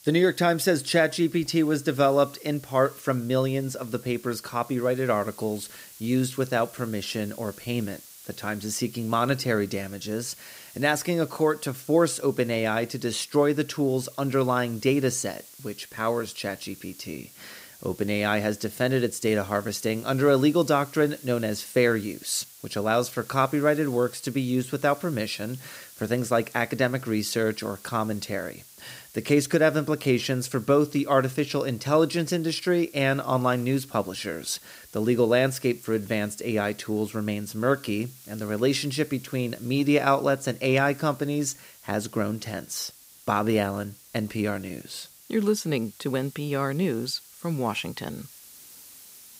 The New York Times says ChatGPT was developed in part from millions of the paper's copyrighted articles used without permission or payment. The Times is seeking monetary damages and asking a court to force OpenAI to destroy the tool's underlying data set. Which powers ChatGPT. OpenAI has defended its data harvesting under a legal doctrine known as fair use, which allows for copyrighted works to be used without permission for things like academic research or commentary. The case could have implications for both the artificial intelligence industry and online news publishers. The legal landscape for advanced AI tools remains murky, and the relationship between media outlets and AI companies has grown tense. Bobby Allen, NPR News. You're listening to NPR News from Washington.